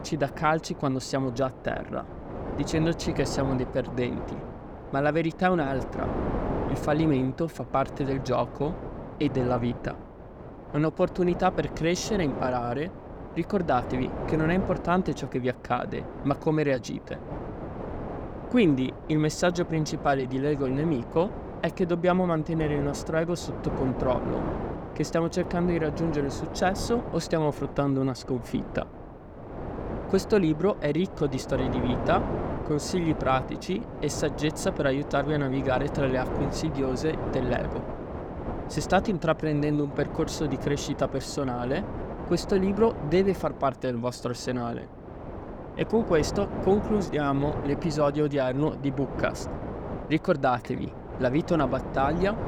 ci dà calci quando siamo già a terra, dicendoci che siamo dei perdenti. Ma la verità è un'altra: il fallimento fa parte del gioco e della vita. È un'opportunità per crescere e imparare? Ricordatevi che non è importante ciò che vi accade, ma come reagite. Quindi il messaggio principale di Lego il nemico è che dobbiamo mantenere il nostro ego sotto controllo, che stiamo cercando di raggiungere il successo o stiamo affrontando una sconfitta. Questo libro è ricco di storie di vita, consigli pratici e saggezza per aiutarvi a navigare tra le acque insidiose dell'ego. Se state intraprendendo un percorso di crescita personale, questo libro deve far parte del vostro arsenale. E con questo concludiamo l'episodio odierno di Bookcast. Ricordatevi, la vita è una battaglia